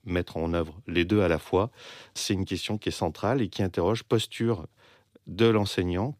mettre en œuvre les deux à la fois C'est une question qui est centrale et qui interroge posture de l'enseignant,